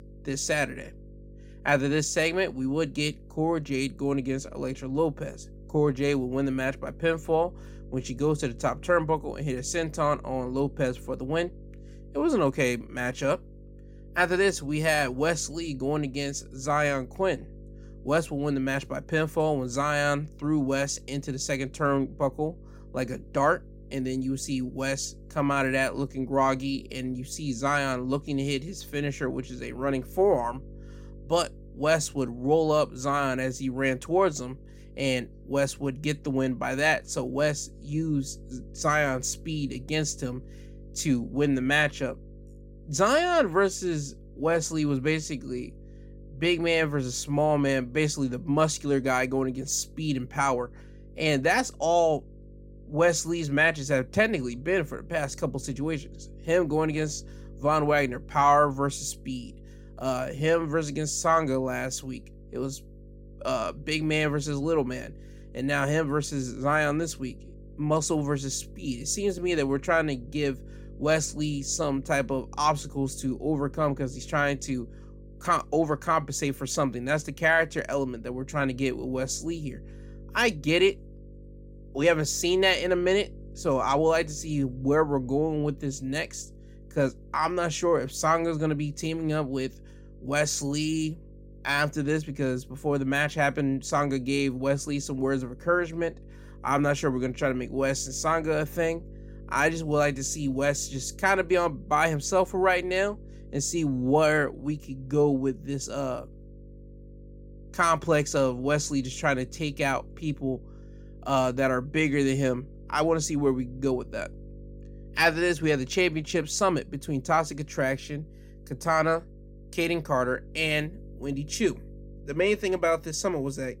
this saturday after this segment, we would get Cora Jade going against Electra Lopez. Cora Jade will win the match by pinfall when she goes to the top turnbuckle and hit a senton on Lopez for the win. It was an okay matchup. After this, we had Wes going against Zion Quinn. Wes will win the match by pinfall when Zion threw Wes into the second turnbuckle like a dart, and then you see Wes come out of that looking groggy, and you see Zion looking to hit his finisher, which is a running forearm. But Wes would roll up Zion as he ran towards him, and Wes would get the win by that. So, Wes used Zion's speed against him to win the matchup. Zion versus Wesley was basically big man versus small man, basically, the muscular guy going against speed and power. And that's all Wesley's matches have technically been for the past couple situations him going against Von Wagner, power versus speed. Uh, him versus Sanga last week. It was uh big man versus little man. And now him versus Zion this week. Muscle versus speed. It seems to me that we're trying to give Wesley some type of obstacles to overcome because he's trying to com- overcompensate for something. That's the character element that we're trying to get with Wesley here. I get it. We haven't seen that in a minute. So I would like to see where we're going with this next because i'm not sure if sangha is going to be teaming up with wesley after this because before the match happened sangha gave wesley some words of encouragement i'm not sure we're going to try to make wes and sangha a thing i just would like to see wes just kind of be on by himself for right now and see where we could go with this uh complex of wesley just trying to take out people uh that are bigger than him i want to see where we go with that after this, we had the championship summit between Toxic Attraction, Katana, Kaden Carter, and Wendy Chu. The main thing about this summit was that